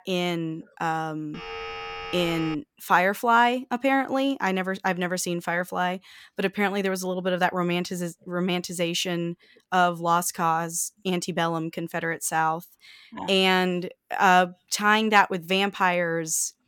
in um, in Firefly apparently I never I've never seen Firefly but apparently there was a little bit of that romanticiz- romanticization of lost cause antebellum Confederate South oh. and uh, tying that with vampires